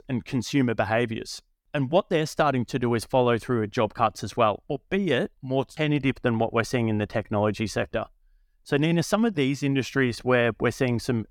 and consumer behaviors. And what they're starting to do is follow through with job cuts as well, albeit more tentative than what we're seeing in the technology sector. So, Nina, some of these industries where we're seeing some